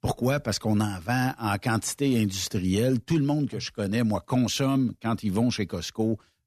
Pourquoi? Parce qu'on en vend en quantité industrielle. Tout le monde que je connais, moi, consomme, quand ils vont chez Costco,